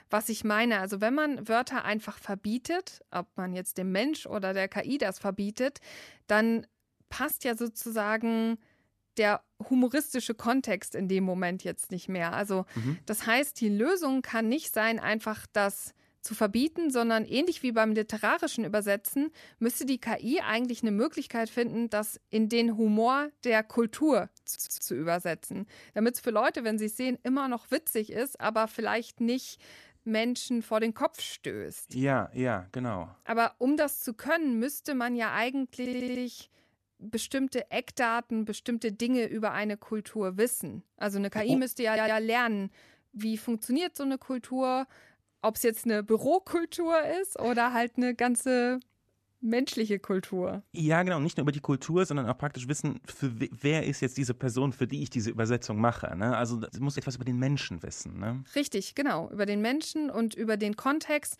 was ich meine. Also wenn man Wörter einfach verbietet, ob man jetzt dem Mensch oder der KI das verbietet, dann passt ja sozusagen der humoristische Kontext in dem Moment jetzt nicht mehr. Also mhm. das heißt, die Lösung kann nicht sein, einfach dass zu verbieten, sondern ähnlich wie beim literarischen Übersetzen, müsste die KI eigentlich eine Möglichkeit finden, das in den Humor der Kultur zu übersetzen. Damit es für Leute, wenn sie es sehen, immer noch witzig ist, aber vielleicht nicht Menschen vor den Kopf stößt. Ja, ja, genau. Aber um das zu können, müsste man ja eigentlich bestimmte Eckdaten, bestimmte Dinge über eine Kultur wissen. Also eine KI oh. müsste ja lernen, wie funktioniert so eine Kultur. Ob es jetzt eine Bürokultur ist oder halt eine ganze menschliche Kultur. Ja, genau. Und nicht nur über die Kultur, sondern auch praktisch wissen, für we- wer ist jetzt diese Person, für die ich diese Übersetzung mache. Ne? Also muss etwas über den Menschen wissen. Ne? Richtig, genau. Über den Menschen und über den Kontext.